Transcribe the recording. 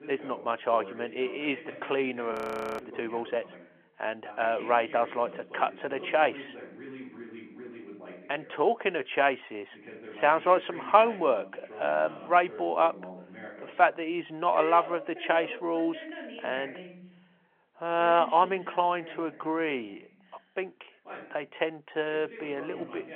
There's not much argument. It is the cleaner of the two rule sets. And uh, Ray does like to cut to the chase. And talking of chases, sounds like some homework. Um, Ray brought up the fact that he's not a lover of the chase rules. And uh, I'm inclined to agree. I think they tend to be a little bit